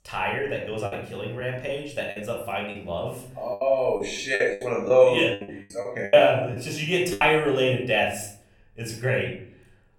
tire that goes on a killing rampage that ends up finding love. Oh shit, it's one of those yeah. movies. Okay. Yeah, it's just you get tire related deaths. It's great.